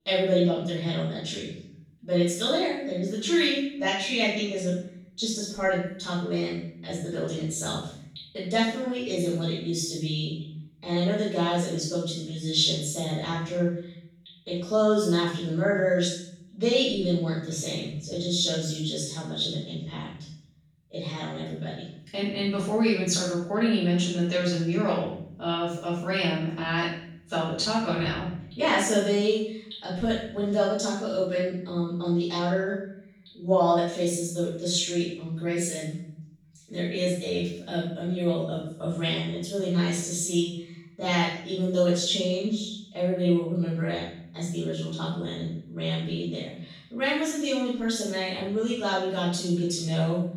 everybody bumped their head on that tree. But it's still there. There's the tree. That tree, I think, is a, just as part of Taco Inn as the building itself. It definitely isn't what it used to be. And I know the guys that we spoke to, the musicians, said after it closed and after the murders, they even weren't the same. So it just shows you just how much of an impact it had on everybody. And, and before we even started recording, you mentioned that there's a mural of, of Ram at Velvet Taco now. Yeah, so they uh, put, when Velvet Taco opened, um, on the outer wall that faces the, the street on Grayson. There is a, a, a mural of, of Ram, and it's really nice to see that even though it's changed, everybody will remember it as the original Taco Land and Ram being there. But Ram wasn't the only person, and I, I'm really glad we got to get to know